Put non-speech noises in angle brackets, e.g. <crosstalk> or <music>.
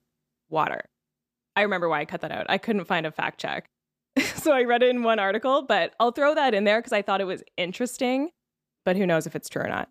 water. I remember why I cut that out. I couldn't find a fact check. <laughs> so, I read it in one article, but I'll throw that in there because I thought it was interesting. But who knows if it's true or not?